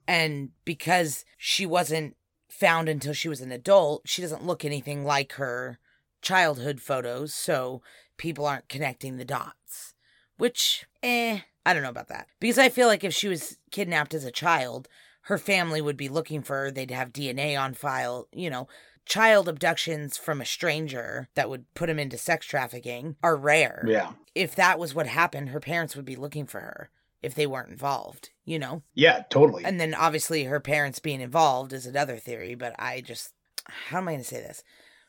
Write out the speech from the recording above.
and because she wasn't. Found until she was an adult, she doesn't look anything like her childhood photos. So people aren't connecting the dots, which eh, I don't know about that. Because I feel like if she was kidnapped as a child, her family would be looking for her. They'd have DNA on file. You know, child abductions from a stranger that would put them into sex trafficking are rare. Yeah. If that was what happened, her parents would be looking for her if they weren't involved you know yeah totally. and then obviously her parents being involved is another theory but i just how am i going to say this